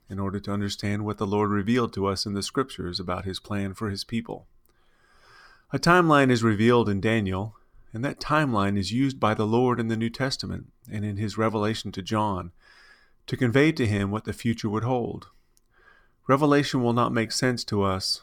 In order to understand what the Lord revealed to us in the Scriptures about His plan for His people, a timeline is revealed in Daniel, and that timeline is used by the Lord in the New Testament and in His revelation to John to convey to him what the future would hold. Revelation will not make sense to us